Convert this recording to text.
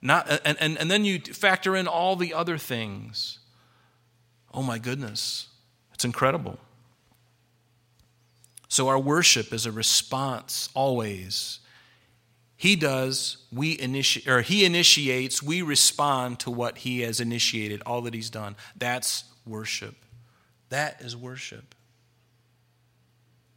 Not, and, and, and then you factor in all the other things. Oh my goodness. It's incredible. So our worship is a response always. He does, we initiate, or he initiates, we respond to what he has initiated, all that he's done. That's worship. That is worship.